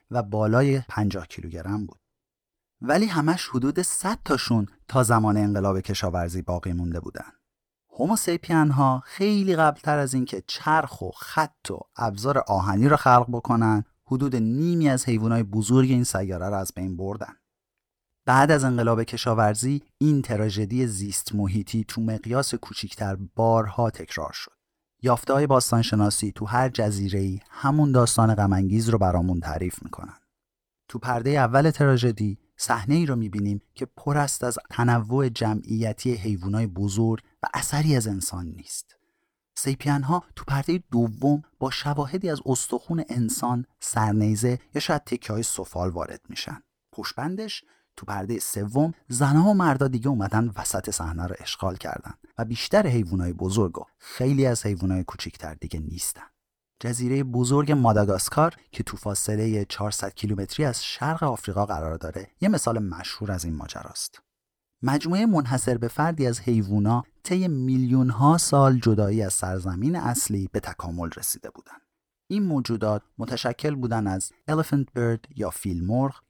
و بالای 50 کیلوگرم بود. ولی همش حدود 100 تاشون تا زمان انقلاب کشاورزی باقی مونده بودن. هوموسیپین ها خیلی قبلتر از اینکه چرخ و خط و ابزار آهنی را خلق بکنن حدود نیمی از حیوان های بزرگ این سیاره را از بین بردن. بعد از انقلاب کشاورزی این تراژدی زیست محیطی تو مقیاس کوچکتر بارها تکرار شد. یافته های باستانشناسی تو هر جزیره همون داستان غمانگیز رو برامون تعریف میکنن. تو پرده اول تراژدی صحنه ای رو میبینیم که پر است از تنوع جمعیتی حیوانای بزرگ و اثری از انسان نیست سیپینها ها تو پرده دوم با شواهدی از استخون انسان سرنیزه یا شاید های سفال وارد میشن پوشبندش تو پرده سوم زنها و مردا دیگه اومدن وسط صحنه رو اشغال کردن و بیشتر حیوانات بزرگ و خیلی از حیوانات کوچکتر دیگه نیستن جزیره بزرگ ماداگاسکار که تو فاصله 400 کیلومتری از شرق آفریقا قرار داره یه مثال مشهور از این ماجراست مجموعه منحصر به فردی از حیوونا طی ها سال جدایی از سرزمین اصلی به تکامل رسیده بودند این موجودات متشکل بودن از الیفنت برد یا فیلمرغ